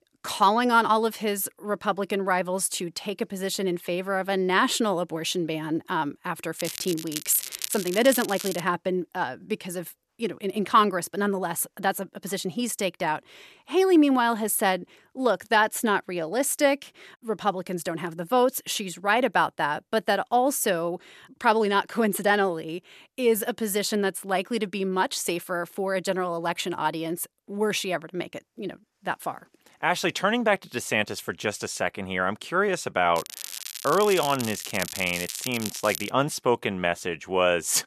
calling on all of his Republican rivals to take a position in favor of a national abortion ban um, after 15 weeks, something that isn't likely to happen uh, because of. You know, in, in Congress, but nonetheless, that's a, a position he's staked out. Haley, meanwhile, has said, "Look, that's not realistic. Republicans don't have the votes. She's right about that, but that also, probably not coincidentally, is a position that's likely to be much safer for a general election audience, were she ever to make it, you know, that far." Ashley, turning back to DeSantis for just a second here, I'm curious about early on in his campaign, it seems like the unspoken message was.